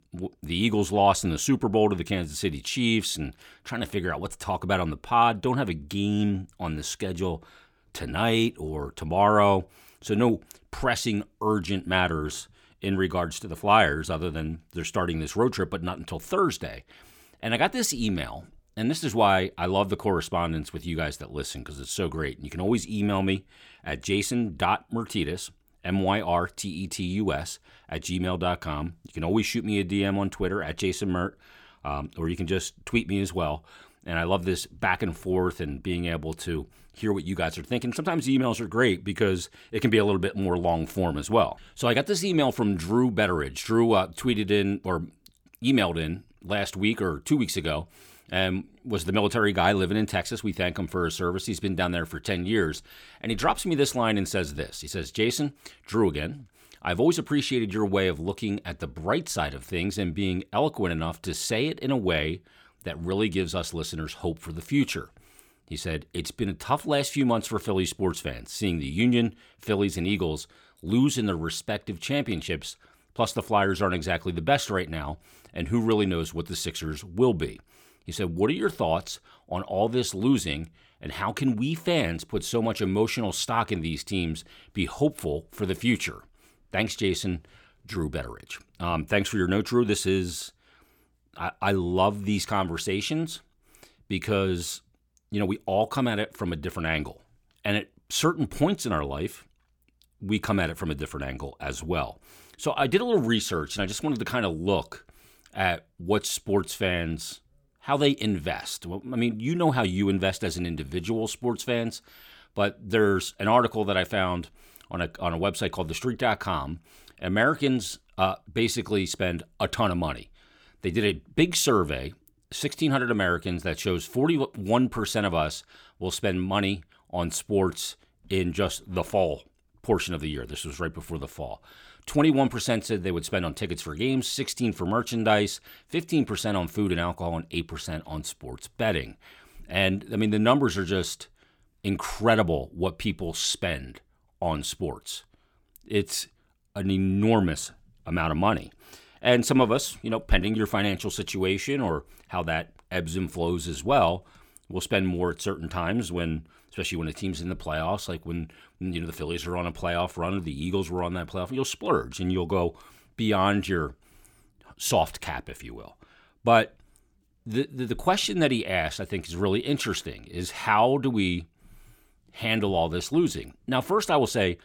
the Eagles' loss in the Super Bowl to the Kansas City Chiefs and trying to figure out what to talk about on the pod. Don't have a game on the schedule tonight or tomorrow. So, no pressing, urgent matters in regards to the Flyers, other than they're starting this road trip, but not until Thursday. And I got this email. And this is why I love the correspondence with you guys that listen, because it's so great. And you can always email me at jason.murtitas, M Y R T E T U S, at gmail.com. You can always shoot me a DM on Twitter at jasonmurt, um, or you can just tweet me as well. And I love this back and forth and being able to hear what you guys are thinking. Sometimes emails are great because it can be a little bit more long form as well. So I got this email from Drew Betteridge. Drew uh, tweeted in or emailed in last week or two weeks ago and was the military guy living in texas we thank him for his service he's been down there for 10 years and he drops me this line and says this he says jason drew again i've always appreciated your way of looking at the bright side of things and being eloquent enough to say it in a way that really gives us listeners hope for the future he said it's been a tough last few months for philly sports fans seeing the union phillies and eagles lose in their respective championships plus the flyers aren't exactly the best right now and who really knows what the sixers will be he said, What are your thoughts on all this losing? And how can we fans put so much emotional stock in these teams, be hopeful for the future? Thanks, Jason, Drew Betteridge. Um, thanks for your note, Drew. This is, I, I love these conversations because, you know, we all come at it from a different angle. And at certain points in our life, we come at it from a different angle as well. So I did a little research and I just wanted to kind of look at what sports fans. How they invest. Well, I mean, you know how you invest as an individual, sports fans, but there's an article that I found on a, on a website called thestreet.com. Americans uh, basically spend a ton of money. They did a big survey, 1,600 Americans, that shows 41% of us will spend money on sports in just the fall portion of the year. This was right before the fall. 21% said they would spend on tickets for games, 16 for merchandise, 15% on food and alcohol and 8% on sports betting. And I mean the numbers are just incredible what people spend on sports. It's an enormous amount of money. And some of us, you know, pending your financial situation or how that ebbs and flows as well, We'll spend more at certain times when especially when a team's in the playoffs. like when you know the Phillies are on a playoff run or the Eagles were on that playoff, you'll splurge and you'll go beyond your soft cap, if you will. But the, the, the question that he asked, I think is really interesting, is how do we handle all this losing? Now first, I will say,